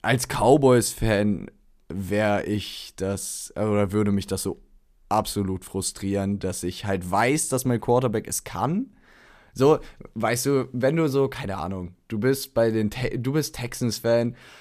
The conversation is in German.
als Cowboys Fan wäre ich das oder also würde mich das so absolut frustrieren dass ich halt weiß dass mein Quarterback es kann so weißt du wenn du so keine Ahnung du bist bei den Te- du bist Texans Fan